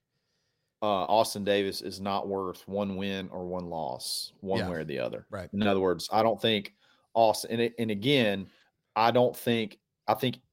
uh, Austin Davis is not worth one win or one loss, one yeah. way or the other. Right. In other words, I don't think Austin. And, it, and again, I don't think I think